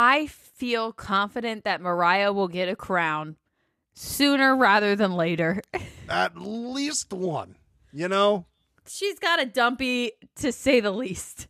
I feel confident that Mariah will get a crown sooner rather than later. At least one, you know? She's got a dumpy to say the least.